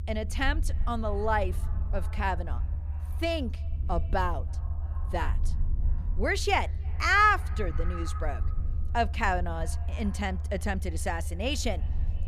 an attempt on the life of Kavanaugh. Think about that. Worse yet, after the news broke of Kavanaugh's attempt, attempted assassination,